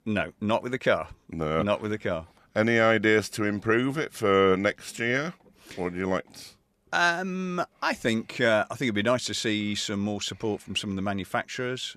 no not with a car no not with a car any ideas to improve it for next year what do you like to- um i think uh, i think it'd be nice to see some more support from some of the manufacturers